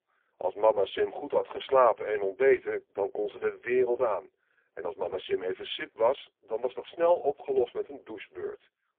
Als mama Sim goed had geslapen en ontbeten, dan kon ze de wereld aan. En als mama Sim even sip was, dan was dat snel opgelost met een douchebeurt.